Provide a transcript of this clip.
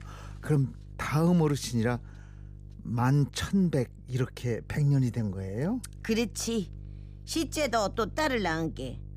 그럼 다음 어르신이라 만천백 이렇게 백년이 된 거예요? 그렇지. 실제도 또 딸을 낳은 게